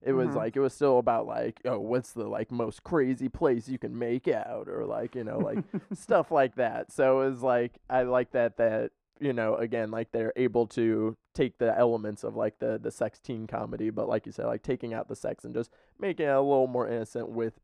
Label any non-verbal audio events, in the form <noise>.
It was mm-hmm. like it was still about like oh what's the like most crazy place you can make out or like you know like <laughs> stuff like that. So it was like I like that that you know again like they're able to take the elements of like the the sex teen comedy, but like you said like taking out the sex and just making it a little more innocent with